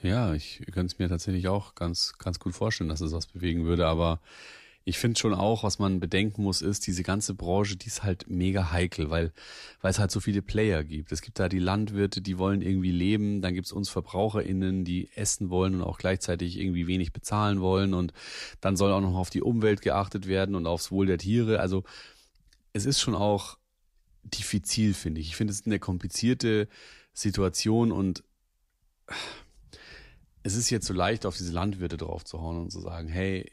Ja, ich könnte es mir tatsächlich auch ganz, ganz gut vorstellen, dass es was bewegen würde. Aber ich finde schon auch, was man bedenken muss, ist diese ganze Branche, die ist halt mega heikel, weil, weil es halt so viele Player gibt. Es gibt da die Landwirte, die wollen irgendwie leben. Dann gibt es uns VerbraucherInnen, die essen wollen und auch gleichzeitig irgendwie wenig bezahlen wollen. Und dann soll auch noch auf die Umwelt geachtet werden und aufs Wohl der Tiere. Also es ist schon auch Diffizil finde ich. Ich finde, es eine komplizierte Situation und es ist jetzt zu so leicht, auf diese Landwirte draufzuhauen und zu sagen, hey,